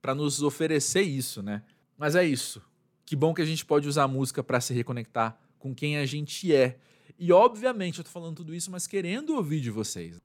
para nos oferecer isso, né? Mas é isso. Que bom que a gente pode usar a música para se reconectar com quem a gente é. E obviamente eu tô falando tudo isso mas querendo ouvir de vocês.